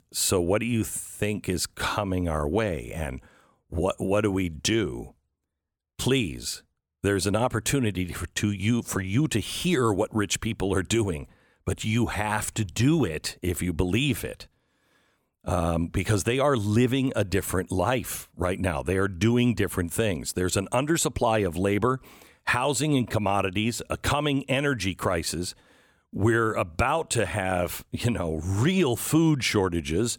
"So, what do you think is coming our way, and what what do we do?" Please, there's an opportunity for to you for you to hear what rich people are doing, but you have to do it if you believe it, um, because they are living a different life right now. They are doing different things. There's an undersupply of labor. Housing and commodities, a coming energy crisis. We're about to have, you know, real food shortages.